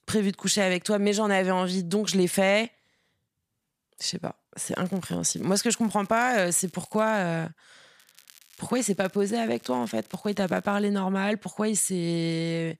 prévu de coucher avec toi, mais j'en avais envie, donc je l'ai fait. Je sais pas, c'est incompréhensible. Moi, ce que je comprends pas, c'est pourquoi... Euh, pourquoi il s'est pas posé avec toi, en fait Pourquoi il t'a pas parlé normal Pourquoi il s'est